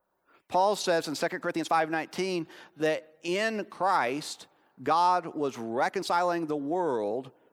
Paul says in 2 Corinthians 5:19 that in Christ God was reconciling the world